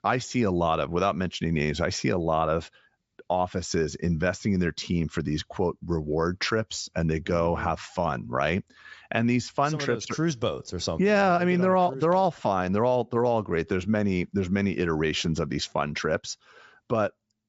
I see a lot of without mentioning names I see a lot of offices investing in their team for these quote reward trips and they go have fun right? And these fun Some trips are are, cruise boats or something. Yeah, you know, I mean they're, they're all they're boat. all fine. They're all they're all great. There's many there's many iterations of these fun trips. But